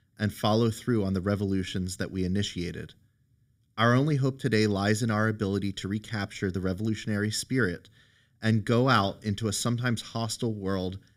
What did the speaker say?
and follow through on the revolutions that we initiated. Our only hope today lies in our ability to recapture the revolutionary spirit and go out into a sometimes hostile world